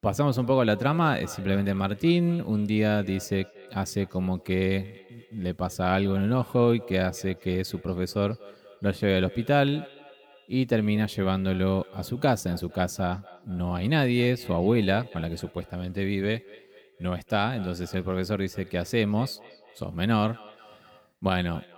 pasamos un poco a la trama. Es simplemente Martín. Un día dice hace como que le pasa algo en el ojo y que hace que su profesor lo lleve al hospital y termina llevándolo a su casa, en su casa... No hay nadie, su abuela, con la que supuestamente vive, no está. Entonces el profesor dice: ¿Qué hacemos? Sos menor. Bueno,